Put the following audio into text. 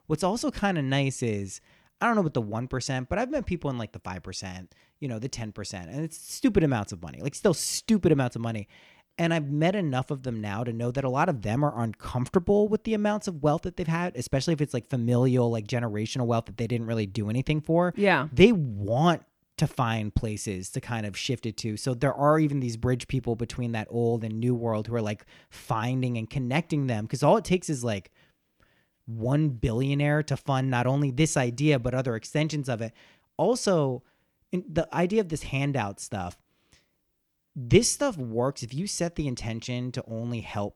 what's also kind of nice is, I don't know about the 1%, but I've met people in like the 5%, you know, the 10%, and it's stupid amounts of money, like still stupid amounts of money. And I've met enough of them now to know that a lot of them are uncomfortable with the amounts of wealth that they've had, especially if it's like familial, like generational wealth that they didn't really do anything for. Yeah. They want. To find places to kind of shift it to. So there are even these bridge people between that old and new world who are like finding and connecting them. Cause all it takes is like one billionaire to fund not only this idea, but other extensions of it. Also, in the idea of this handout stuff, this stuff works if you set the intention to only help